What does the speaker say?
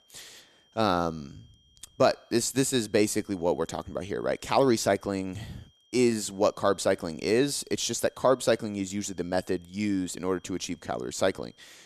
Um, but this, this is basically what we're talking about here, right? Calorie cycling is what carb cycling is it's just that carb cycling is usually the method used in order to achieve calorie cycling